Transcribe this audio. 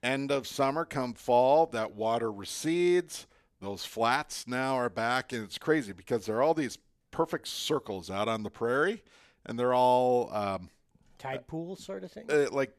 End of summer, come fall, that water recedes. Those flats now are back. And it's crazy because there are all these perfect circles out on the prairie and they're all um, tide pool sort of thing. Uh, like,